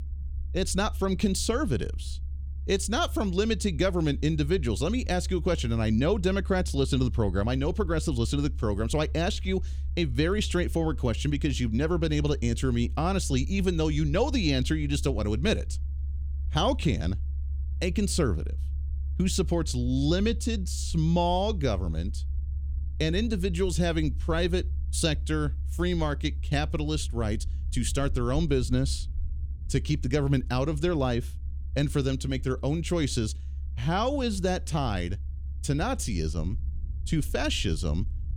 it's not from conservatives. It's not from limited government individuals. Let me ask you a question, and I know Democrats listen to the program. I know progressives listen to the program. So I ask you a very straightforward question because you've never been able to answer me honestly, even though you know the answer, you just don't want to admit it. How can a conservative who supports limited small government and individuals having private sector, free market, capitalist rights to start their own business, to keep the government out of their life? And for them to make their own choices. How is that tied to Nazism, to fascism,